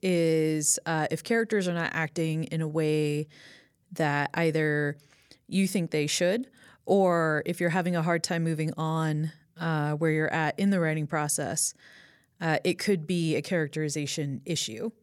is uh, if characters are not acting in a way that either you think they should or if you're having a hard time moving on uh, where you're at in the writing process uh, it could be a characterization issue